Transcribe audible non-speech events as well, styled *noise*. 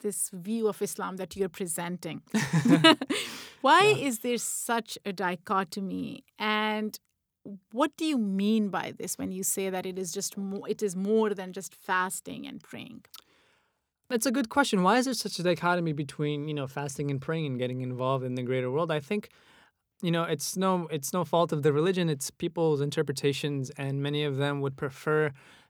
this view of islam that you are presenting *laughs* why yeah. is there such a dichotomy and what do you mean by this when you say that it is just more it is more than just fasting and praying that's a good question why is there such a dichotomy between you know fasting and praying and getting involved in the greater world i think you know it's no it's no fault of the religion it's people's interpretations and many of them would prefer